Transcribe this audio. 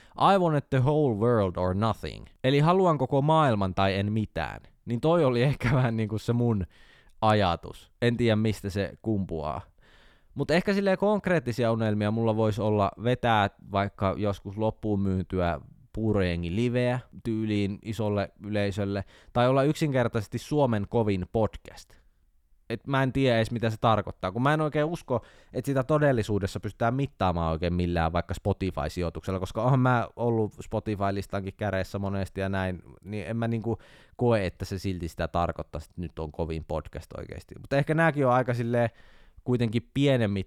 I want the whole world or nothing. Eli haluan koko maailman tai en mitään. Niin toi oli ehkä vähän niinku se mun ajatus. En tiedä mistä se kumpuaa. Mutta ehkä silleen konkreettisia unelmia mulla voisi olla vetää vaikka joskus loppuun myyntyä pureengi liveä tyyliin isolle yleisölle, tai olla yksinkertaisesti Suomen kovin podcast. Et mä en tiedä edes, mitä se tarkoittaa, kun mä en oikein usko, että sitä todellisuudessa pystytään mittaamaan oikein millään vaikka Spotify-sijoituksella, koska oon mä ollut Spotify-listankin käreissä monesti ja näin, niin en mä niinku koe, että se silti sitä tarkoittaa, että nyt on kovin podcast oikeasti. Mutta ehkä nääkin on aika silleen kuitenkin pienen